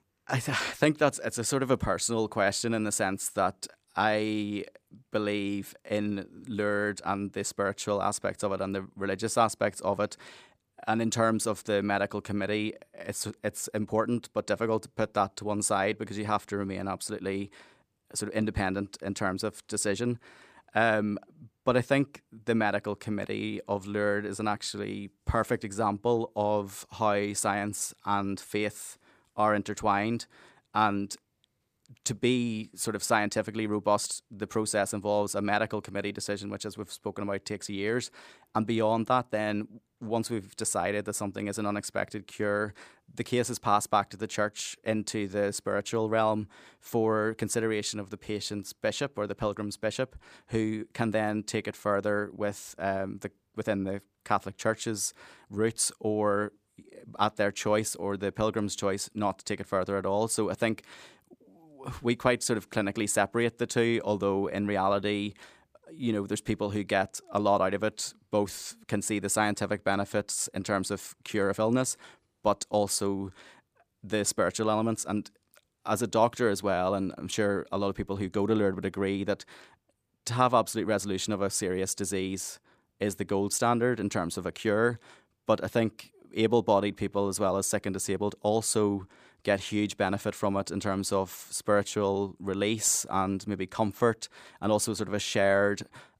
I, th- I think that's it's a sort of a personal question in the sense that. I believe in Lourdes and the spiritual aspects of it and the religious aspects of it. And in terms of the medical committee, it's it's important but difficult to put that to one side because you have to remain absolutely sort of independent in terms of decision. Um, but I think the medical committee of Lourdes is an actually perfect example of how science and faith are intertwined and to be sort of scientifically robust, the process involves a medical committee decision, which, as we've spoken about, takes years. And beyond that, then once we've decided that something is an unexpected cure, the case is passed back to the church into the spiritual realm for consideration of the patient's bishop or the pilgrim's bishop, who can then take it further with um, the within the Catholic Church's roots, or at their choice or the pilgrim's choice, not to take it further at all. So I think. We quite sort of clinically separate the two, although in reality, you know, there's people who get a lot out of it. Both can see the scientific benefits in terms of cure of illness, but also the spiritual elements. And as a doctor as well, and I'm sure a lot of people who go to Lourdes would agree that to have absolute resolution of a serious disease is the gold standard in terms of a cure. But I think able bodied people as well as sick and disabled also. Get huge benefit from it in terms of spiritual release and maybe comfort, and also sort of a shared